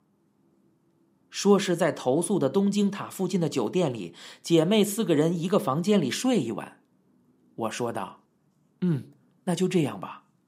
？”说是在投宿的东京塔附近的酒店里，姐妹四个人一个房间里睡一晚。我说道：“嗯，那就这样吧。”